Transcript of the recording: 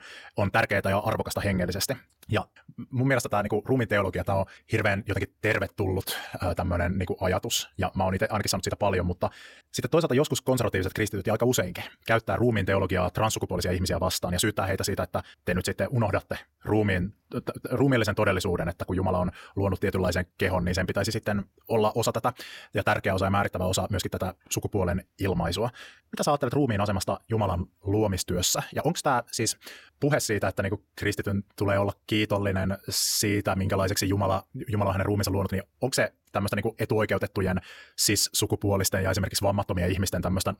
on tärkeää ja arvokasta hengellisesti, ja MUN mielestä tämä niinku, ruumiin teologia on hirveän jotenkin tervetullut tämmönen niinku, ajatus, ja mä oon ainakin saanut siitä paljon, mutta sitten toisaalta joskus konservatiiviset kristityt ja aika useinkin käyttää ruumiin teologiaa transsukupuolisia ihmisiä vastaan ja syyttää heitä siitä, että te nyt sitten unohdatte t- t- ruumiillisen todellisuuden, että kun Jumala on luonut tietynlaisen kehon, niin sen pitäisi sitten. Olla osa tätä ja tärkeä osa ja määrittävä osa myöskin tätä sukupuolen ilmaisua. Mitä sä ajattelet ruumiin asemasta Jumalan luomistyössä? Ja onko tämä siis puhe siitä, että niinku kristityn tulee olla kiitollinen siitä, minkälaiseksi Jumala, Jumala on hänen ruumiinsa luonut, niin onko se tämmöistä niinku etuoikeutettujen? Siis, sukupuolisten ja esimerkiksi vammattomien ihmisten tämmöistä